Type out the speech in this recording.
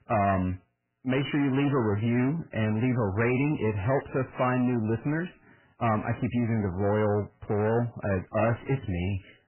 um, make sure you leave a review and leave a rating it helps us find new listeners um, I keep using the royal plural at uh, us it's me